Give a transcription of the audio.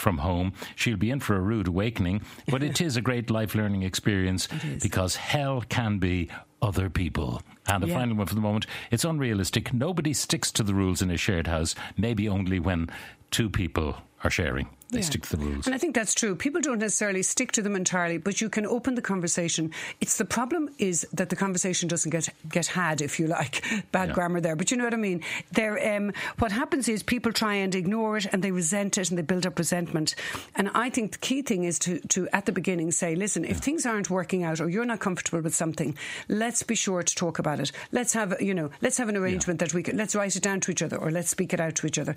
from home. She'll be in for a rude awakening, but it is a great life learning experience because hell can be other people. And the yeah. final one for the moment it's unrealistic. Nobody sticks to the rules in a shared house, maybe only when two people are sharing. They yeah. stick to the rules, and I think that's true. People don't necessarily stick to them entirely, but you can open the conversation. It's the problem is that the conversation doesn't get, get had, if you like bad yeah. grammar there. But you know what I mean. There, um, what happens is people try and ignore it, and they resent it, and they build up resentment. And I think the key thing is to to at the beginning say, listen, if yeah. things aren't working out, or you're not comfortable with something, let's be sure to talk about it. Let's have you know, let's have an arrangement yeah. that we can. Let's write it down to each other, or let's speak it out to each other.